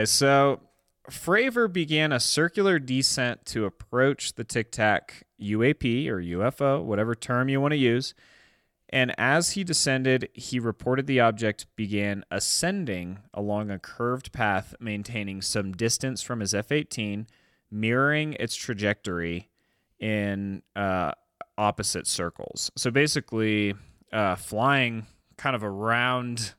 so fravor began a circular descent to approach the tic-tac uap or ufo whatever term you want to use and as he descended he reported the object began ascending along a curved path maintaining some distance from his f-18 mirroring its trajectory in uh, opposite circles so basically uh, flying kind of around